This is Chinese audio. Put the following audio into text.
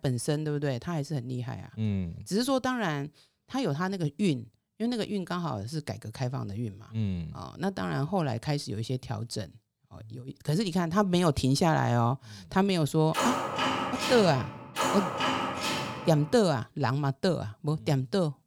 本身对不对？他还是很厉害啊。嗯。只是说，当然他有他那个运，因为那个运刚好是改革开放的运嘛。嗯。哦、那当然后来开始有一些调整哦，有。可是你看他没有停下来哦，嗯、他没有说啊，我得啊，我点得啊，狼嘛得啊，不点得